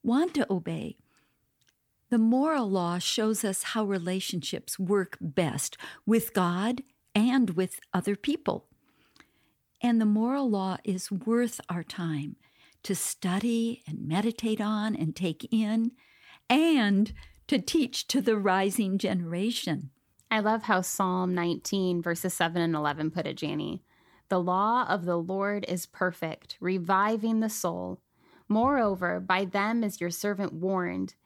want to obey? The moral law shows us how relationships work best with God and with other people. And the moral law is worth our time to study and meditate on and take in and to teach to the rising generation i love how psalm 19 verses 7 and 11 put it janie the law of the lord is perfect reviving the soul moreover by them is your servant warned